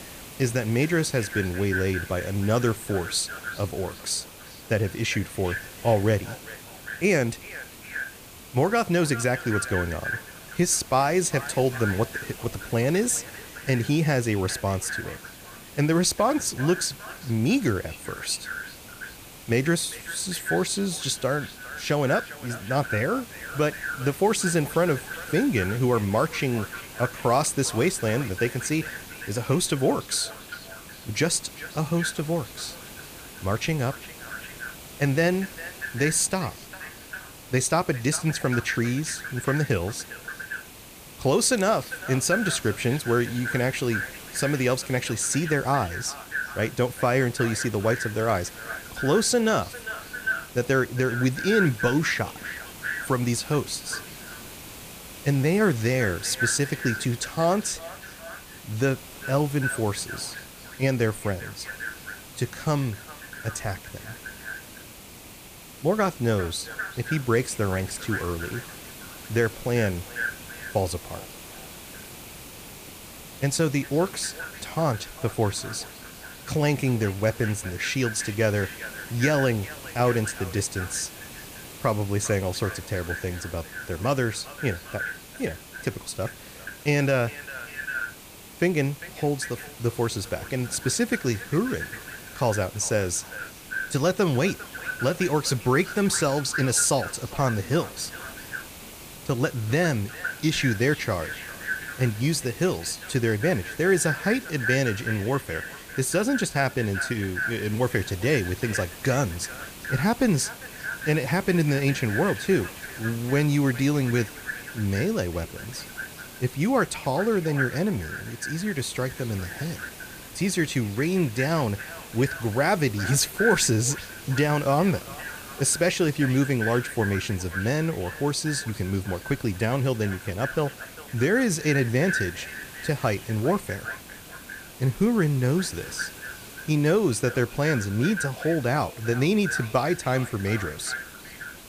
is that madras has been waylaid by another force of orcs that have issued forth already. and morgoth knows exactly what's going on. his spies have told them what the, what the plan is and he has a response to it. and the response looks meager at first. madras's forces just aren't Showing up, he's not there. But the forces in front of Fingen, who are marching across this wasteland that they can see, is a host of orcs. Just a host of orcs marching up. And then they stop. They stop a distance from the trees and from the hills. Close enough, in some descriptions, where you can actually, some of the elves can actually see their eyes, right? Don't fire until you see the whites of their eyes. Close enough. That they're, they're within bowshot from these hosts. And they are there specifically to taunt the Elven forces and their friends to come attack them. Morgoth knows if he breaks their ranks too early, their plan falls apart. And so the orcs taunt the forces, clanking their weapons and their shields together, yelling. Out into the distance, probably saying all sorts of terrible things about their mothers, you know, that, you know, typical stuff. And uh, Fingen holds the, the forces back. And specifically, Hurin calls out and says, to let them wait. Let the orcs break themselves in assault upon the hills, to let them issue their charge. And use the hills to their advantage. There is a height advantage in warfare. This doesn't just happen in, two, in warfare today with things like guns. It happens, and it happened in the ancient world too, when you were dealing with melee weapons. If you are taller than your enemy, it's easier to strike them in the head. It's easier to rain down with gravity's forces down on them, especially if you're moving large formations of men or horses. You can move more quickly downhill than you can uphill there is an advantage to height in warfare and hurin knows this he knows that their plans need to hold out that they need to buy time for madros